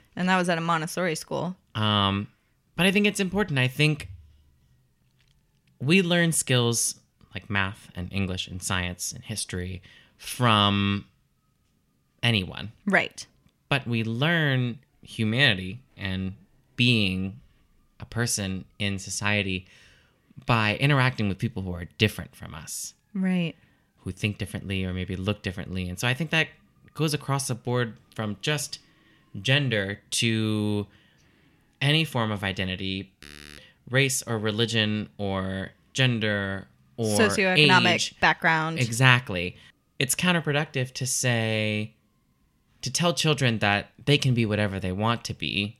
and that was at a Montessori school. Um but I think it's important. I think we learn skills like math and English and science and history from anyone. Right. But we learn humanity and being a person in society by interacting with people who are different from us. Right. Who think differently or maybe look differently. And so I think that goes across the board from just gender to any form of identity, be race or religion or gender or socioeconomic age. background. Exactly. It's counterproductive to say, to tell children that they can be whatever they want to be.